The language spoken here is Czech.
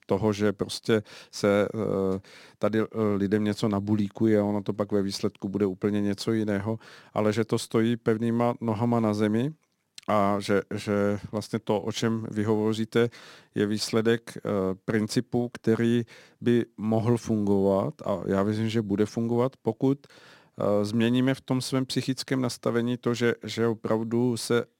toho, že prostě se tady lidem něco nabulíkuje a ono to pak ve výsledku bude úplně něco jiného, ale že to stojí pevnýma nohama na zemi a že, že vlastně to, o čem vy hovoříte, je výsledek e, principu, který by mohl fungovat a já myslím, že bude fungovat, pokud. Změníme v tom svém psychickém nastavení to, že, že opravdu se